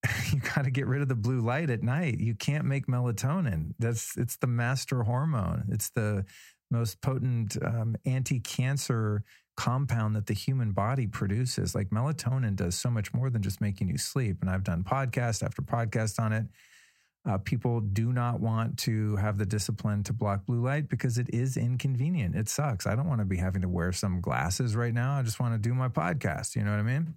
you gotta get rid of the blue light at night you can't make melatonin that's it's the master hormone it's the most potent um, anti-cancer compound that the human body produces like melatonin does so much more than just making you sleep and i've done podcast after podcast on it uh, people do not want to have the discipline to block blue light because it is inconvenient it sucks i don't want to be having to wear some glasses right now i just want to do my podcast you know what i mean